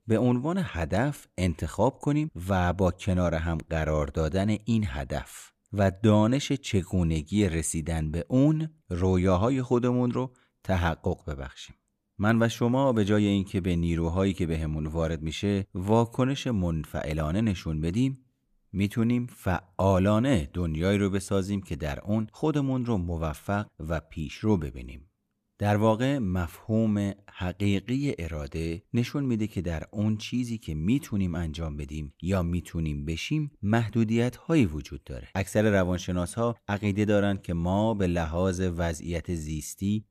به عنوان هدف انتخاب کنیم و با کنار هم قرار دادن این هدف و دانش چگونگی رسیدن به اون رویاهای خودمون رو تحقق ببخشیم. من و شما به جای اینکه به نیروهایی که بهمون به وارد میشه واکنش منفعلانه نشون بدیم میتونیم فعالانه دنیایی رو بسازیم که در اون خودمون رو موفق و پیشرو ببینیم در واقع مفهوم حقیقی اراده نشون میده که در اون چیزی که میتونیم انجام بدیم یا میتونیم بشیم محدودیت هایی وجود داره اکثر روانشناس ها عقیده دارن که ما به لحاظ وضعیت زیستی